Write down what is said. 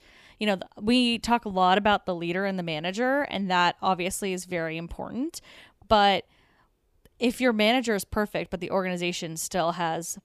you know, the, we talk a lot about the leader and the manager, and that obviously is very important. But if your manager is perfect but the organization still has